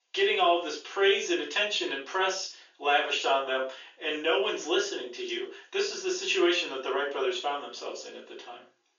getting all of this praise and attention and press lavished on them, and no one's listening to you. This is the situation that the Wright brothers found themselves in at the time.